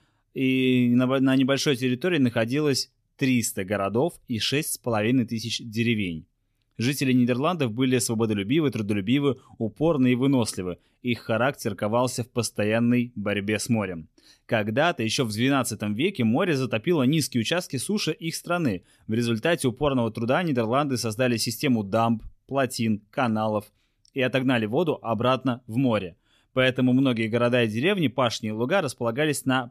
и на небольшой территории находилось 300 городов и 6,5 тысяч деревень. Жители Нидерландов были свободолюбивы, трудолюбивы, упорны и выносливы. Их характер ковался в постоянной борьбе с морем. Когда-то, еще в XII веке, море затопило низкие участки суши их страны. В результате упорного труда Нидерланды создали систему дамб, плотин, каналов, и отогнали воду обратно в море. Поэтому многие города и деревни, пашни и луга располагались на